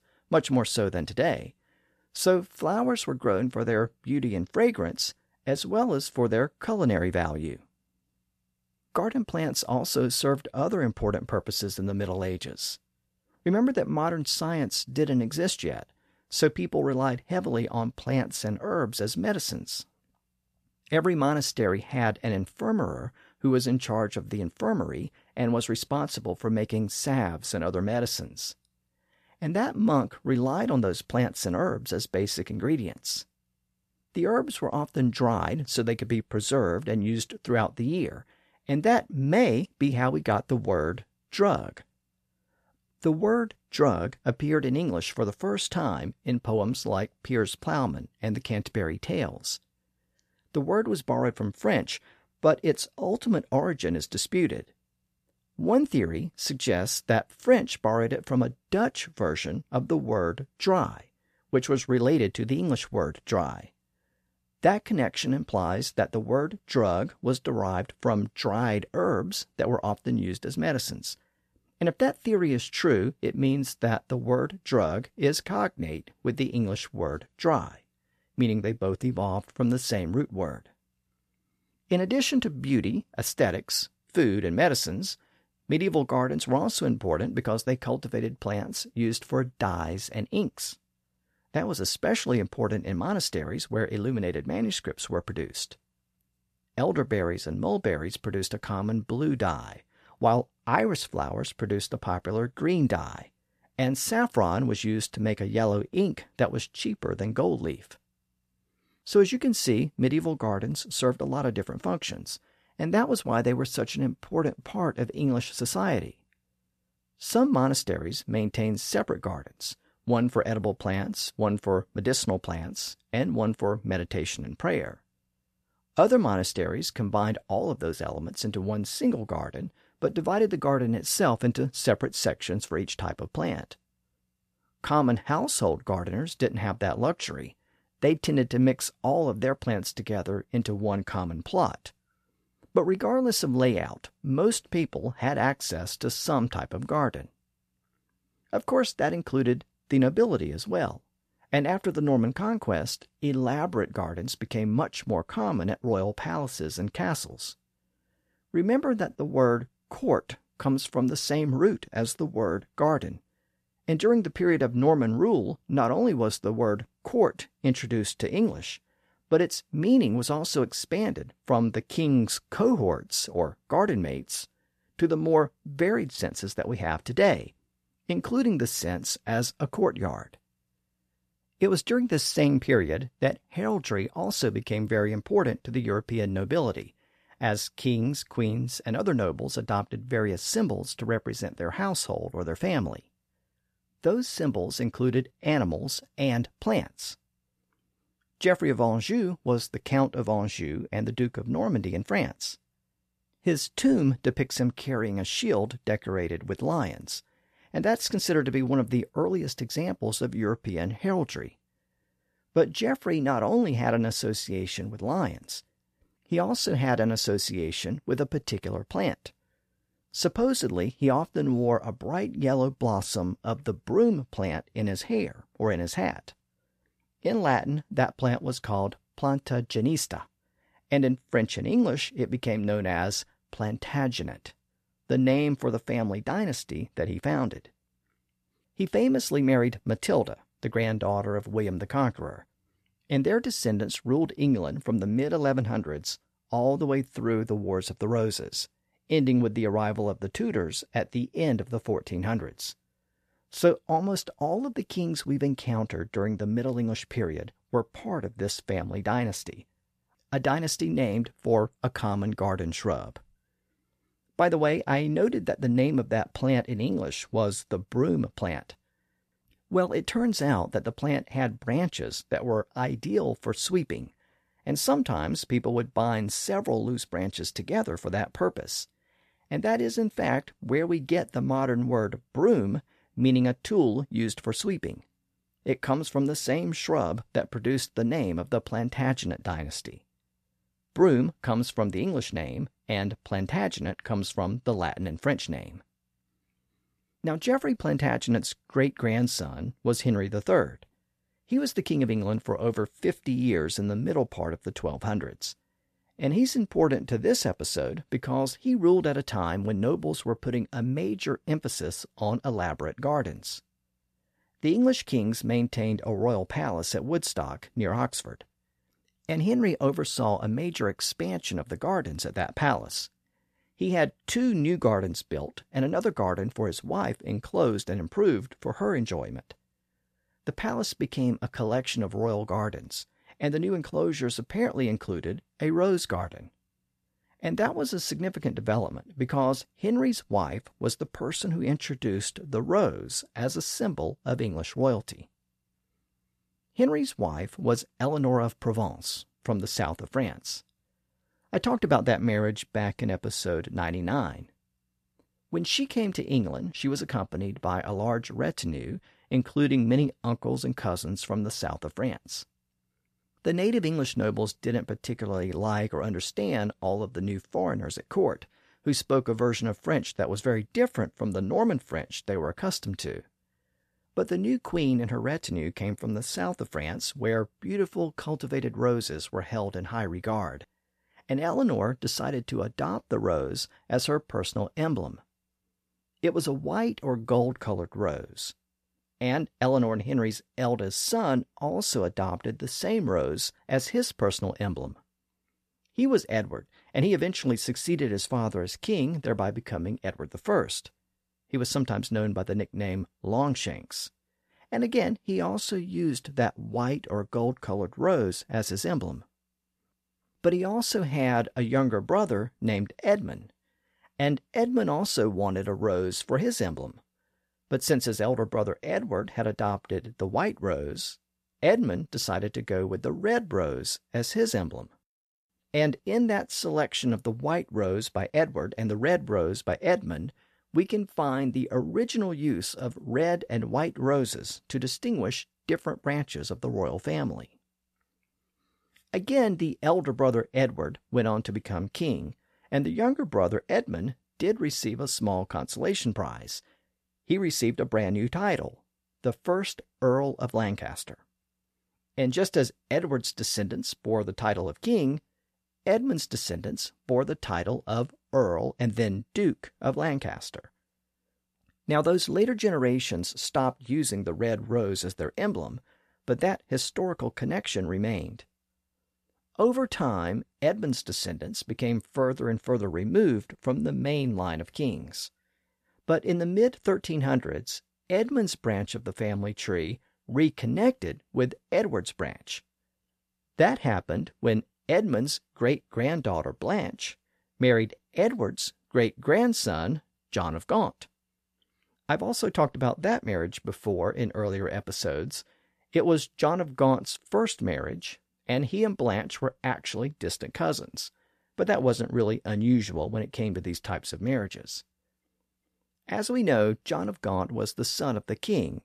much more so than today. So flowers were grown for their beauty and fragrance, as well as for their culinary value. Garden plants also served other important purposes in the Middle Ages. Remember that modern science didn't exist yet, so people relied heavily on plants and herbs as medicines. Every monastery had an infirmer who was in charge of the infirmary and was responsible for making salves and other medicines. And that monk relied on those plants and herbs as basic ingredients. The herbs were often dried so they could be preserved and used throughout the year. And that may be how we got the word drug. The word drug appeared in English for the first time in poems like Piers Plowman and the Canterbury Tales. The word was borrowed from French, but its ultimate origin is disputed. One theory suggests that French borrowed it from a Dutch version of the word dry, which was related to the English word dry. That connection implies that the word drug was derived from dried herbs that were often used as medicines. And if that theory is true, it means that the word drug is cognate with the English word dry, meaning they both evolved from the same root word. In addition to beauty, aesthetics, food, and medicines, medieval gardens were also important because they cultivated plants used for dyes and inks. That was especially important in monasteries where illuminated manuscripts were produced. Elderberries and mulberries produced a common blue dye, while iris flowers produced a popular green dye, and saffron was used to make a yellow ink that was cheaper than gold leaf. So, as you can see, medieval gardens served a lot of different functions, and that was why they were such an important part of English society. Some monasteries maintained separate gardens. One for edible plants, one for medicinal plants, and one for meditation and prayer. Other monasteries combined all of those elements into one single garden, but divided the garden itself into separate sections for each type of plant. Common household gardeners didn't have that luxury. They tended to mix all of their plants together into one common plot. But regardless of layout, most people had access to some type of garden. Of course, that included. The nobility as well, and after the Norman conquest, elaborate gardens became much more common at royal palaces and castles. Remember that the word court comes from the same root as the word garden, and during the period of Norman rule, not only was the word court introduced to English, but its meaning was also expanded from the king's cohorts or garden mates to the more varied senses that we have today. Including the sense as a courtyard. It was during this same period that heraldry also became very important to the European nobility, as kings, queens, and other nobles adopted various symbols to represent their household or their family. Those symbols included animals and plants. Geoffrey of Anjou was the Count of Anjou and the Duke of Normandy in France. His tomb depicts him carrying a shield decorated with lions. And that's considered to be one of the earliest examples of European heraldry. But Geoffrey not only had an association with lions, he also had an association with a particular plant. Supposedly, he often wore a bright yellow blossom of the broom plant in his hair or in his hat. In Latin, that plant was called Plantagenista, and in French and English, it became known as Plantagenet. The name for the family dynasty that he founded. He famously married Matilda, the granddaughter of William the Conqueror, and their descendants ruled England from the mid 1100s all the way through the Wars of the Roses, ending with the arrival of the Tudors at the end of the 1400s. So almost all of the kings we've encountered during the Middle English period were part of this family dynasty, a dynasty named for a common garden shrub. By the way, I noted that the name of that plant in English was the broom plant. Well, it turns out that the plant had branches that were ideal for sweeping, and sometimes people would bind several loose branches together for that purpose. And that is, in fact, where we get the modern word broom, meaning a tool used for sweeping. It comes from the same shrub that produced the name of the Plantagenet dynasty. Broom comes from the English name, and Plantagenet comes from the Latin and French name. Now, Geoffrey Plantagenet's great grandson was Henry III. He was the King of England for over fifty years in the middle part of the 1200s. And he's important to this episode because he ruled at a time when nobles were putting a major emphasis on elaborate gardens. The English kings maintained a royal palace at Woodstock near Oxford. And Henry oversaw a major expansion of the gardens at that palace. He had two new gardens built, and another garden for his wife enclosed and improved for her enjoyment. The palace became a collection of royal gardens, and the new enclosures apparently included a rose garden. And that was a significant development, because Henry's wife was the person who introduced the rose as a symbol of English royalty. Henry's wife was Eleanor of Provence, from the south of France. I talked about that marriage back in episode 99. When she came to England, she was accompanied by a large retinue, including many uncles and cousins from the south of France. The native English nobles didn't particularly like or understand all of the new foreigners at court, who spoke a version of French that was very different from the Norman French they were accustomed to. But the new queen and her retinue came from the south of France, where beautiful cultivated roses were held in high regard, and Eleanor decided to adopt the rose as her personal emblem. It was a white or gold-colored rose, and Eleanor and Henry's eldest son also adopted the same rose as his personal emblem. He was Edward, and he eventually succeeded his father as king, thereby becoming Edward I. He was sometimes known by the nickname Longshanks, and again he also used that white or gold colored rose as his emblem. But he also had a younger brother named Edmund, and Edmund also wanted a rose for his emblem. But since his elder brother Edward had adopted the white rose, Edmund decided to go with the red rose as his emblem. And in that selection of the white rose by Edward and the red rose by Edmund, we can find the original use of red and white roses to distinguish different branches of the royal family. Again, the elder brother Edward went on to become king, and the younger brother Edmund did receive a small consolation prize. He received a brand new title, the first Earl of Lancaster. And just as Edward's descendants bore the title of king, Edmund's descendants bore the title of Earl and then Duke of Lancaster. Now, those later generations stopped using the red rose as their emblem, but that historical connection remained. Over time, Edmund's descendants became further and further removed from the main line of kings. But in the mid 1300s, Edmund's branch of the family tree reconnected with Edward's branch. That happened when Edmund's great granddaughter Blanche. Married Edward's great grandson, John of Gaunt. I've also talked about that marriage before in earlier episodes. It was John of Gaunt's first marriage, and he and Blanche were actually distant cousins, but that wasn't really unusual when it came to these types of marriages. As we know, John of Gaunt was the son of the king,